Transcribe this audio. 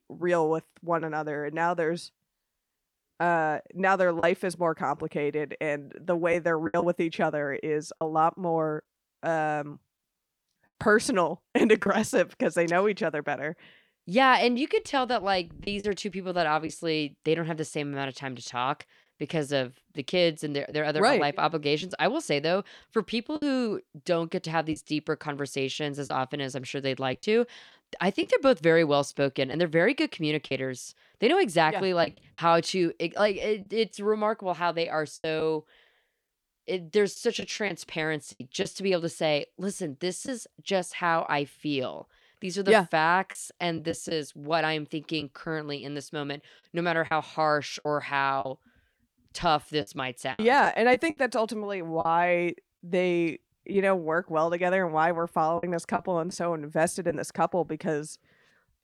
real with one another and now there's uh now their life is more complicated and the way they're real with each other is a lot more um personal and aggressive because they know each other better yeah and you could tell that like these are two people that obviously they don't have the same amount of time to talk because of the kids and their, their other right. life obligations i will say though for people who don't get to have these deeper conversations as often as i'm sure they'd like to i think they're both very well spoken and they're very good communicators they know exactly yeah. like how to like it, it's remarkable how they are so it, there's such a transparency just to be able to say listen this is just how i feel these are the yeah. facts and this is what i'm thinking currently in this moment no matter how harsh or how Tough this might sound, yeah, and I think that's ultimately why they, you know, work well together, and why we're following this couple and so invested in this couple because,